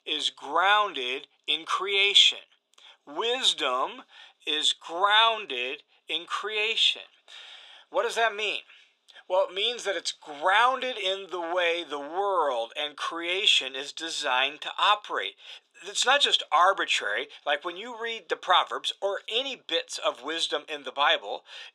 is grounded in creation. Wisdom is grounded in creation. What does that mean? Well, it means that it's grounded in the way the world and creation is designed to operate. It's not just arbitrary. Like when you read the Proverbs or any bits of wisdom in the Bible,